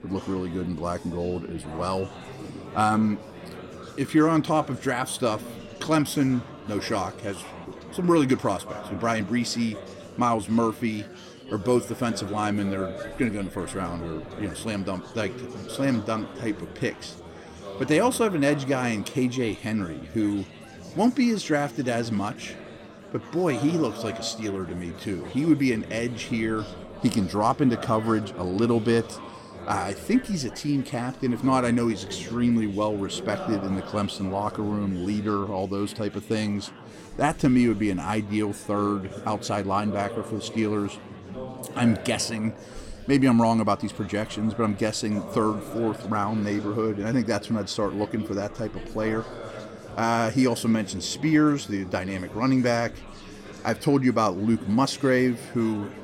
would look really good in black and gold as well. Um, if you're on top of draft stuff, Clemson, no shock, has some really good prospects. Brian Breezy, Miles Murphy are both defensive linemen. They're going to go in the first round or you know slam dunk like slam dunk type of picks but they also have an edge guy in KJ Henry who won't be as drafted as much but boy he looks like a steeler to me too. He would be an edge here. He can drop into coverage a little bit. Uh, I think he's a team captain if not I know he's extremely well respected in the Clemson locker room leader all those type of things. That to me would be an ideal third outside linebacker for the Steelers. I'm guessing Maybe I'm wrong about these projections, but I'm guessing third, fourth round neighborhood. And I think that's when I'd start looking for that type of player. Uh, he also mentioned Spears, the dynamic running back. I've told you about Luke Musgrave, who